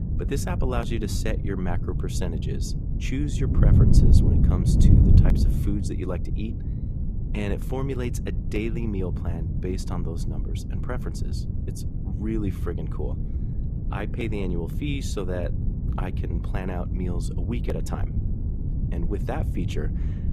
but this app allows you to set your macro percentages choose your preferences when it comes to the types of foods that you like to eat and it formulates a daily meal plan based on those numbers and preferences. It's really friggin' cool. I pay the annual fee so that I can plan out meals a week at a time. And with that feature,